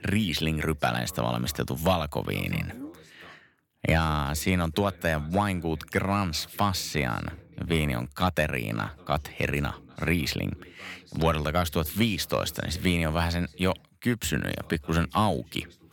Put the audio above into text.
Riesling-rypäläistä valmistetun valkoviinin. Ja siinä on tuottaja Winegood Grands Fassian ja viini on kateriina, Katherina. Riesling vuodelta 2015. Niin viini on vähän sen jo kypsynyt ja pikkusen auki.